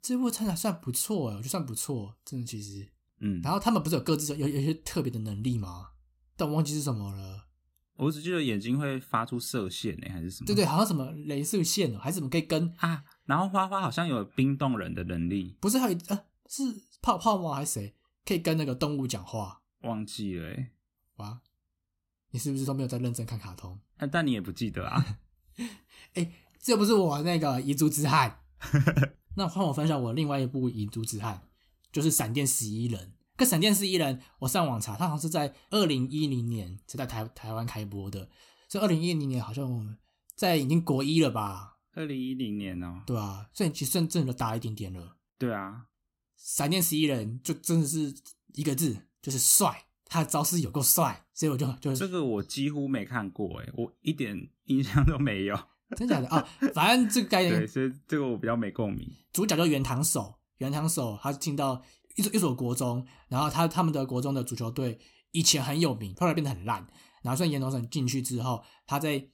这部穿起来算不错哎、欸，我觉得算不错，真的其实，嗯，然后他们不是有各自有有,有些特别的能力吗？但我忘记是什么了，我只记得眼睛会发出射线哎，还是什么？对对,對，好像什么镭射线哦、喔，还是什么可以跟啊。然后花花好像有冰冻人的能力，不是还有呃是泡泡吗？还是谁可以跟那个动物讲话？忘记了哇！你是不是都没有在认真看卡通、啊？但你也不记得啊？哎 、欸，这不是我那个《彝族之海》？那换我分享我另外一部《彝族之海》，就是《闪电十一人》。可《闪电十一人》，我上网查，它好像是在二零一零年才在台台湾开播的。这二零一零年好像在已经国一了吧？二零一零年哦，对啊，所以其实算真的大一点点了。对啊，闪电十一人就真的是一个字，就是帅。他的招式有够帅，所以我就就这个我几乎没看过、欸，哎，我一点印象都没有，真假的啊？反正这个概念，对，所以这个我比较没共鸣。主角叫原堂首，原堂首他听到一所一所国中，然后他他们的国中的足球队以前很有名，后来变得很烂，然后算严堂守进去之后，他在